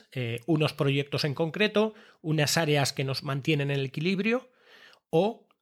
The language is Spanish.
eh, unos proyectos en concreto, unas áreas que nos mantienen en el equilibrio o